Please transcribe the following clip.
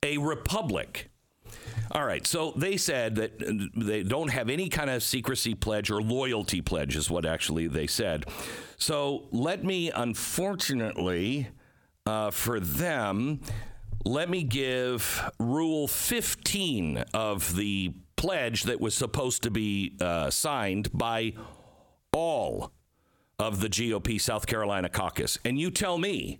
a republic. All right. So they said that they don't have any kind of secrecy pledge or loyalty pledge is what actually they said. So let me unfortunately uh, for them. Let me give Rule 15 of the pledge that was supposed to be uh, signed by all of the GOP South Carolina caucus. And you tell me,